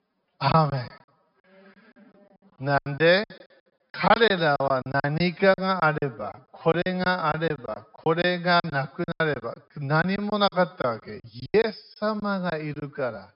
アーメンなんで彼らは何かがあればこれがあればこれがなくなれば何もなかったわけイエス様がいるから